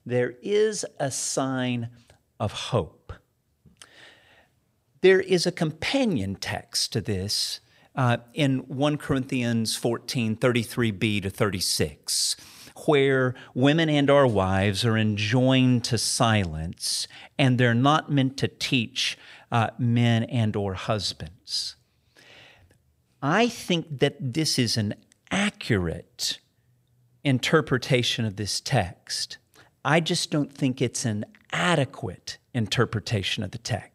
there is a sign of hope. there is a companion text to this uh, in 1 corinthians 14.33b to 36, where women and our wives are enjoined to silence and they're not meant to teach uh, men and or husbands. I think that this is an accurate interpretation of this text. I just don't think it's an adequate interpretation of the